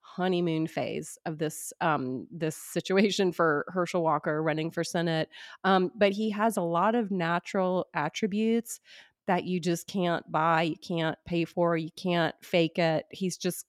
honeymoon phase of this um, this situation for herschel walker running for senate um, but he has a lot of natural attributes that you just can't buy, you can't pay for, you can't fake it. He's just